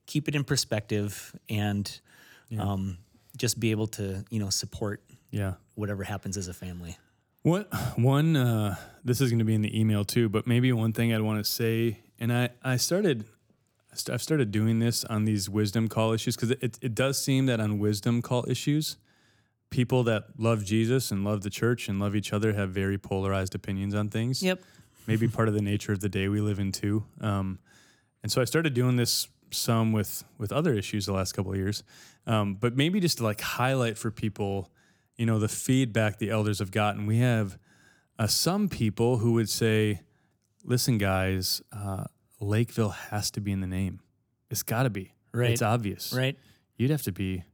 keep it in perspective and yeah. um, just be able to you know support yeah. whatever happens as a family what one uh, this is going to be in the email too but maybe one thing i'd want to say and I, I started i've started doing this on these wisdom call issues because it, it does seem that on wisdom call issues people that love jesus and love the church and love each other have very polarized opinions on things Yep, maybe part of the nature of the day we live in too um, and so i started doing this some with with other issues the last couple of years um, but maybe just to like highlight for people you know the feedback the elders have gotten we have uh, some people who would say listen guys uh, lakeville has to be in the name it's got to be right. it's obvious right you'd have to be